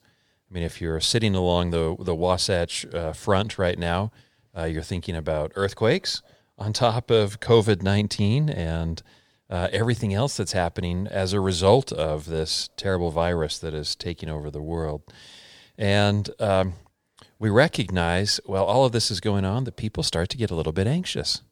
I mean, if you're sitting along the, the Wasatch uh, front right now, uh, you're thinking about earthquakes on top of covid nineteen and uh, everything else that's happening as a result of this terrible virus that is taking over the world and um, We recognize while all of this is going on that people start to get a little bit anxious